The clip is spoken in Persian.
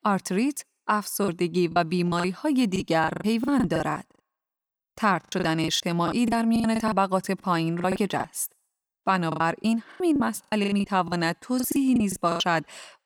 آرتریت افسردگی و بیماری های دیگر پیوند دارد. ترد شدن اجتماعی در میان طبقات پایین رایج است. بنابراین همین مسئله می تواند توضیحی نیز باشد